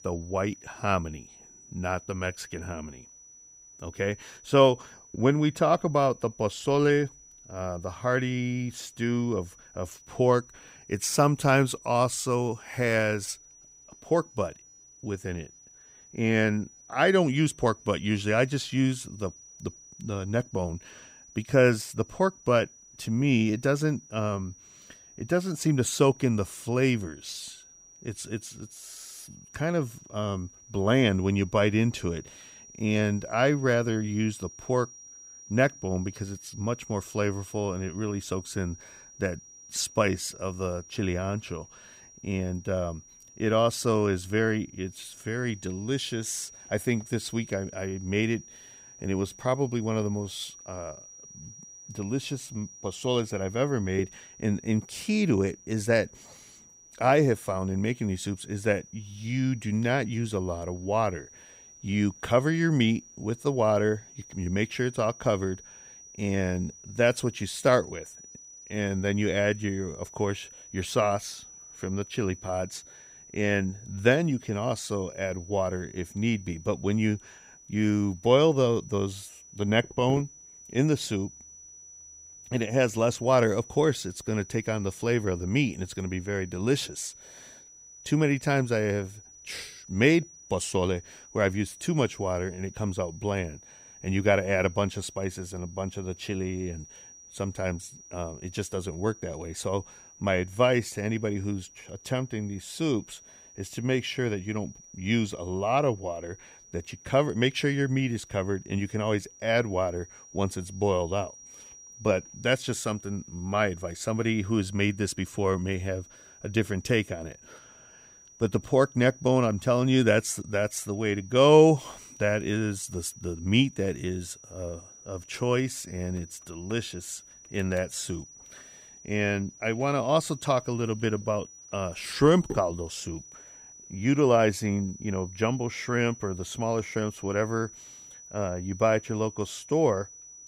the white hominy, not the Mexican hominy. Okay? So when we talk about the pozole, uh, the hearty stew of, of pork, it sometimes also has. Pork butt within it, and I don't use pork butt usually. I just use the the, the neck bone because the pork butt to me it doesn't um, it doesn't seem to soak in the flavors. It's it's it's kind of um, bland when you bite into it, and I rather use the pork neck bone because it's much more flavorful and it really soaks in that spice of the chili ancho and. Um, it also is very, it's very delicious. i think this week i, I made it, and it was probably one of the most uh, delicious pozoles that i've ever made. And, and key to it is that i have found in making these soups is that you do not use a lot of water. you cover your meat with the water. you, you make sure it's all covered. and that's what you start with. and then you add your, of course, your sauce from the chili pods. And then you can also add water if need be. But when you you boil the those the neck bone in the soup, and it has less water, of course it's going to take on the flavor of the meat, and it's going to be very delicious. Too many times I have made pozole where I've used too much water, and it comes out bland, and you got to add a bunch of spices and a bunch of the chili, and sometimes uh, it just doesn't work that way. So my advice to anybody who's attempting these soups is to make sure that you don't use a lot of water that you cover make sure your meat is covered and you can always add water once it's boiled out but that's just something my advice somebody who has made this before may have a different take on it but the pork neck bone i'm telling you that's, that's the way to go that is the, the meat that is uh, of choice and it's delicious in that soup and I want to also talk a little bit about uh, shrimp caldo soup, utilizing you know jumbo shrimp or the smaller shrimps, whatever uh, you buy at your local store,